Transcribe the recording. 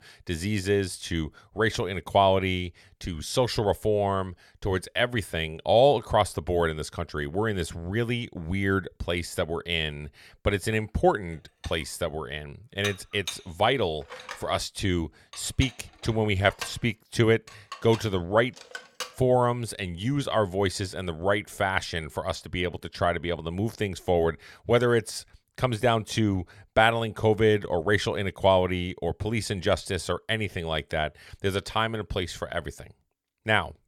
diseases to racial inequality to social reform towards everything all across the board in this country. We're in this really weird place that we're in, but it's an important place that we're in. And it's it's vital for us to speak to when we have to speak to it, go to the right forums and use our voices in the right fashion for us to be able to try to be able to move things forward, whether it's comes down to battling covid or racial inequality or police injustice or anything like that there's a time and a place for everything now